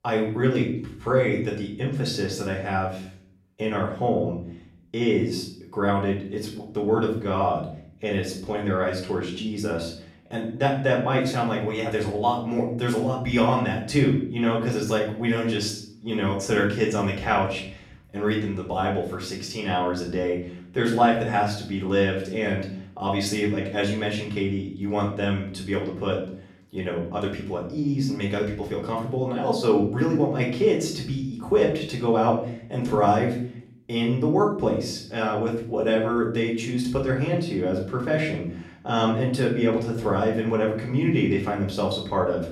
I really pray that the emphasis that I have in our home is grounded. It's the Word of God, and it's pointing their eyes towards Jesus. And that, that might sound like, well, yeah, there's a lot more, there's a lot beyond that too, you know, because it's like we don't just, you know, sit our kids on the couch and read them the Bible for 16 hours a day. There's life that has to be lived. And obviously, like as you mentioned, Katie, you want them to be able to put, you know, other people at ease and make other people feel comfortable. And I also really want my kids to be equipped to go out and thrive in the workplace uh, with whatever they choose to put their hand to as a profession um, and to be able to thrive in whatever community they find themselves a part of